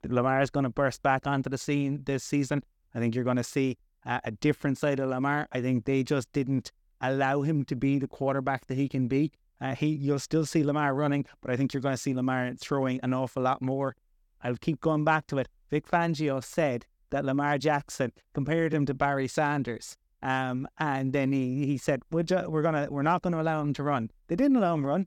Lamar is going to burst back onto the scene this season. I think you're going to see a, a different side of Lamar. I think they just didn't allow him to be the quarterback that he can be. Uh, he, you'll still see Lamar running, but I think you're going to see Lamar throwing an awful lot more. I'll keep going back to it. Vic Fangio said that Lamar Jackson compared him to Barry Sanders um, and then he he said we're, we're going to we're not going to allow him to run they didn't allow him to run